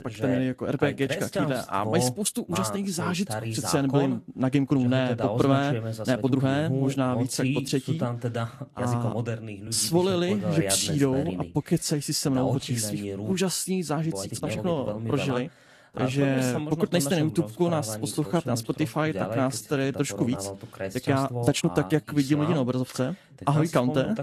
pak tam měli jako RPGčka a a mají spoustu úžasných zážitků. Přece jen byli na GameConu ne poprvé, ne po druhé, možná víc jak po třetí. A svolili, že přijdou a pokecají si se mnou o těch svých úžasných zážitcích, co tam všechno prožili. Takže pokud nejste na YouTube, nás posloucháte na Spotify, tak nás tady je trošku víc. Tak já začnu tak, jak vidím lidi na obrazovce. Ahoj, Kante.